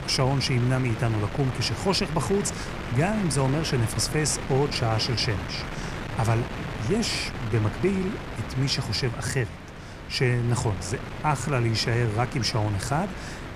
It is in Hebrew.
השעון שימנע מאיתנו לקום כשחושך בחוץ, גם אם זה אומר שנפספס עוד שעה של שמש. אבל... יש במקביל את מי שחושב אחרת, שנכון, זה אחלה להישאר רק עם שעון אחד,